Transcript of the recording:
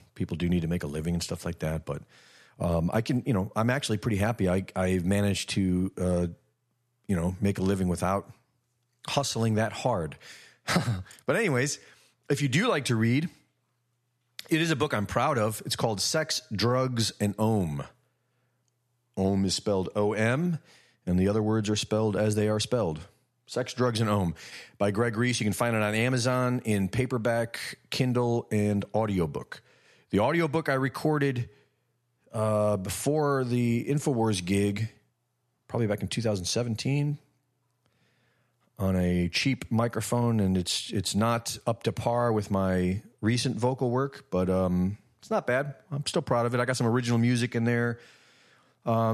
people do need to make a living and stuff like that but um i can you know i'm actually pretty happy i i've managed to uh, you know make a living without hustling that hard but anyways if you do like to read it is a book i'm proud of it's called sex drugs and om Ohm is spelled om and the other words are spelled as they are spelled sex drugs and om by greg reese you can find it on amazon in paperback kindle and audiobook the audiobook i recorded uh, before the infowars gig Probably back in 2017, on a cheap microphone, and it's it's not up to par with my recent vocal work, but um, it's not bad. I'm still proud of it. I got some original music in there.